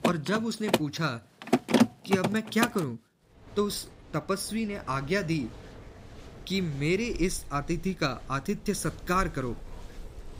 और जब उसने पूछा कि अब मैं क्या करूं तो उस तपस्वी ने आज्ञा दी कि मेरे इस आतिथि का आतिथ्य सत्कार करो